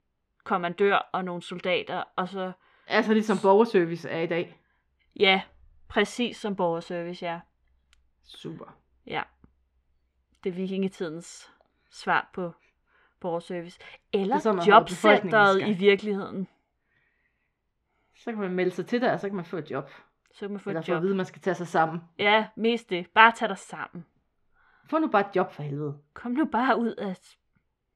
kommandør og nogle soldater, og så... Altså ligesom som borgerservice er i dag. Ja, præcis som borgerservice, er. Ja. Super. Ja. Det er tidens svar på borgerservice. Eller jobcenteret i virkeligheden. Så kan man melde sig til dig, og så kan man få et job. Så kan man få et, Eller et få job. Eller få at vide, at man skal tage sig sammen. Ja, mest det. Bare tag dig sammen. Få nu bare et job for helvede. Kom nu bare ud, af.